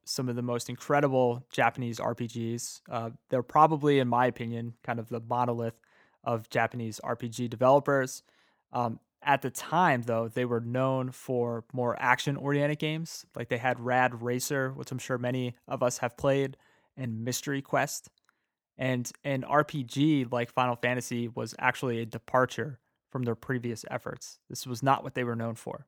some of the most incredible Japanese RPGs? Uh, they're probably, in my opinion, kind of the monolith of Japanese RPG developers. Um, at the time, though, they were known for more action-oriented games. Like they had Rad Racer, which I'm sure many of us have played, and Mystery Quest. And an RPG like Final Fantasy was actually a departure from their previous efforts. This was not what they were known for.